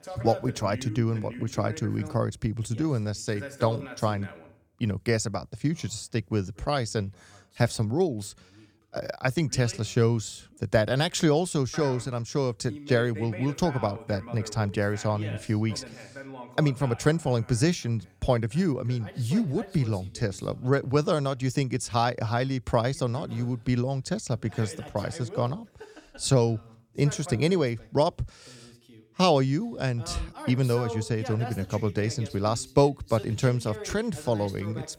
what we try to do and what we try to encourage people to do, and they say, "Don't try and, you know, guess about the future. Just stick with the price and have some rules." I think Tesla shows that, that. and actually also shows, and I'm sure to Jerry will we'll talk about that next time Jerry's on in a few weeks. I mean, from a trend following position point of view, I mean, you would be long Tesla, whether or not you think it's high highly priced or not, you would be long Tesla because the price has gone up. So interesting. Anyway, Rob. How are you and even though as you say, it's only been a couple of days since we last spoke, but in terms of trend following, it's